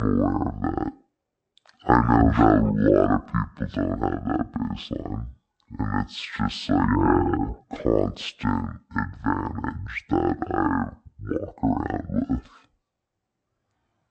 aware of that that's i know true. that a lot of people don't have that baseline and it's just like yeah. a constant advantage that i walk around with